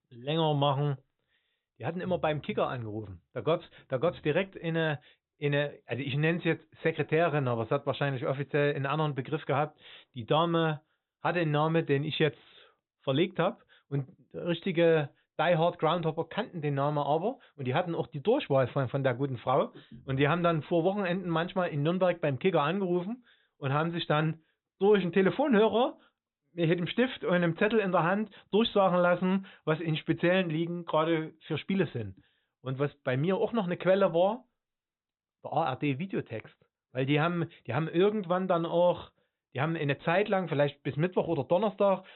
länger machen, die hatten immer beim Kicker angerufen. Da gab es da direkt in eine, in eine, also ich nenne es jetzt Sekretärin, aber es hat wahrscheinlich offiziell einen anderen Begriff gehabt. Die Dame hatte den Namen, den ich jetzt... Verlegt habe und richtige Die Hard Groundhopper kannten den Namen aber und die hatten auch die Durchwahl von, von der guten Frau. Und die haben dann vor Wochenenden manchmal in Nürnberg beim Kicker angerufen und haben sich dann durch einen Telefonhörer mit einem Stift und einem Zettel in der Hand durchsagen lassen, was in speziellen Ligen gerade für Spiele sind. Und was bei mir auch noch eine Quelle war, war ARD-Videotext. Weil die haben, die haben irgendwann dann auch die haben eine Zeit lang, vielleicht bis Mittwoch oder Donnerstag,